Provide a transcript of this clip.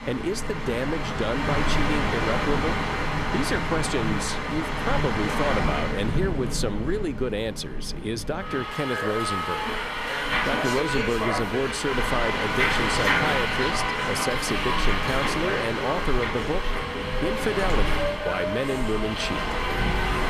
And is the damage done by cheating irreparable? These are questions you've probably thought about, and here with some really good answers is Dr. Kenneth Rosenberg. Dr. Rosenberg is a board certified addiction psychiatrist, a sex addiction counselor, and author of the book Infidelity Why Men and Women Cheat.